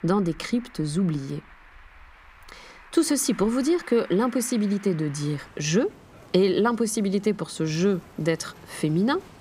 dans des cryptes oubliées. Tout ceci pour vous dire que l'impossibilité de dire « je » et l'impossibilité pour ce « je » d'être féminin